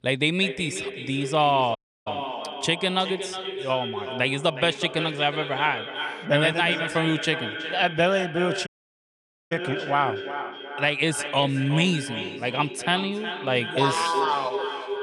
Like they make these these uh chicken nuggets. Oh my! Like it's the best chicken nuggets I've ever had. Belly and it's not belly- even from real chicken. That belly bill chicken. Wow. Like it's amazing. Like I'm telling you. Like wow. it's